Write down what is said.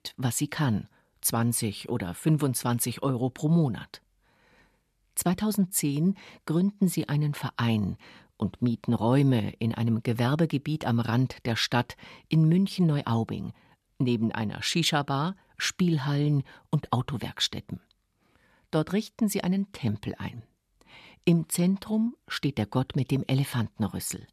was sie kann, 20 oder 25 Euro pro Monat. 2010 gründen sie einen Verein und mieten Räume in einem Gewerbegebiet am Rand der Stadt in München-Neuaubing, neben einer Shisha-Bar, Spielhallen und Autowerkstätten. Dort richten sie einen Tempel ein. Im Zentrum steht der Gott mit dem Elefantenrüssel.